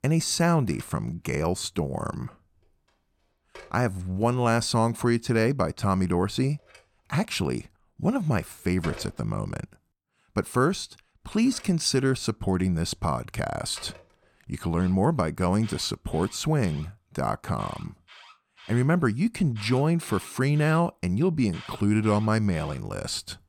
and a soundy from gale storm i have one last song for you today by tommy dorsey actually one of my favorites at the moment but first please consider supporting this podcast you can learn more by going to supportswing.com and remember you can join for free now and you'll be included on my mailing list